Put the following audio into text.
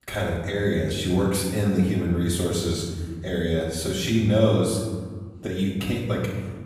kind of area. She works in the human resources area, so she knows that you can't, like,